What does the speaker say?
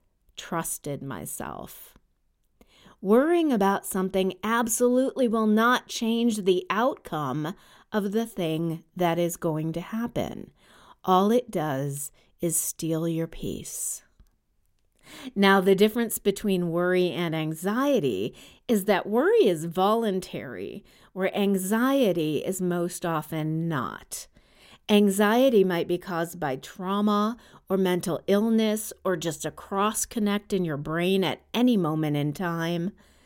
trusted myself. Worrying about something absolutely will not change the outcome of the thing that is going to happen. All it does is steal your peace. Now, the difference between worry and anxiety is that worry is voluntary, where anxiety is most often not. Anxiety might be caused by trauma or mental illness or just a cross connect in your brain at any moment in time.